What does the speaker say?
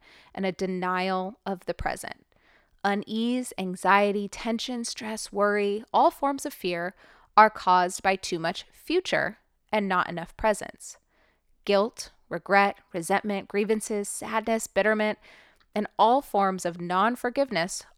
and a denial of the present. Unease, anxiety, tension, stress, worry, all forms of fear. Are caused by too much future and not enough presence. Guilt, regret, resentment, grievances, sadness, bitterment, and all forms of non forgiveness